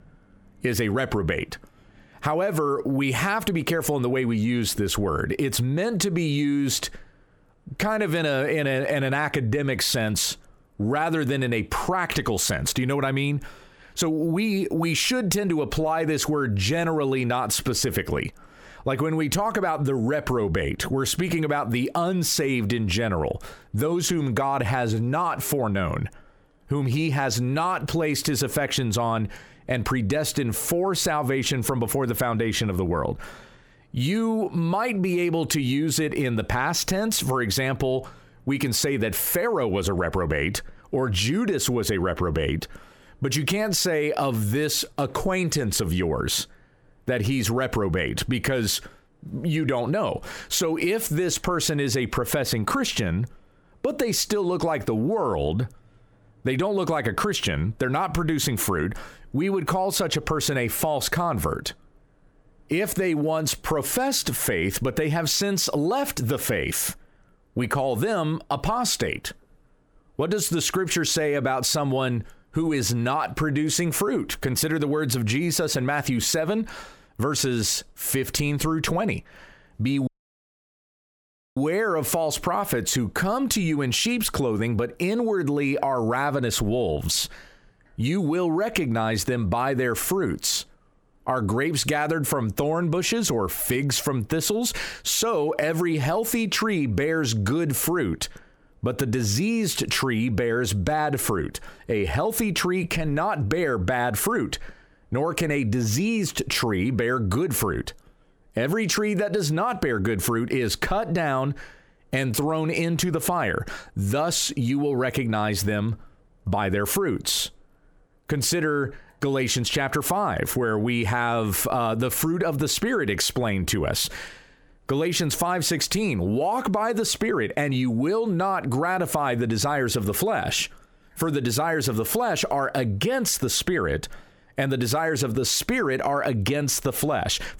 is a reprobate however we have to be careful in the way we use this word it's meant to be used kind of in, a, in, a, in an academic sense rather than in a practical sense do you know what i mean so we we should tend to apply this word generally not specifically like when we talk about the reprobate, we're speaking about the unsaved in general, those whom God has not foreknown, whom he has not placed his affections on and predestined for salvation from before the foundation of the world. You might be able to use it in the past tense. For example, we can say that Pharaoh was a reprobate or Judas was a reprobate, but you can't say of this acquaintance of yours. That he's reprobate because you don't know. So, if this person is a professing Christian, but they still look like the world, they don't look like a Christian, they're not producing fruit, we would call such a person a false convert. If they once professed faith, but they have since left the faith, we call them apostate. What does the scripture say about someone who is not producing fruit? Consider the words of Jesus in Matthew 7. Verses 15 through 20. Beware of false prophets who come to you in sheep's clothing, but inwardly are ravenous wolves. You will recognize them by their fruits. Are grapes gathered from thorn bushes or figs from thistles? So every healthy tree bears good fruit, but the diseased tree bears bad fruit. A healthy tree cannot bear bad fruit, nor can a diseased tree bear good fruit. Every tree that does not bear good fruit is cut down and thrown into the fire thus you will recognize them by their fruits consider galatians chapter 5 where we have uh, the fruit of the spirit explained to us galatians 5:16 walk by the spirit and you will not gratify the desires of the flesh for the desires of the flesh are against the spirit and the desires of the Spirit are against the flesh,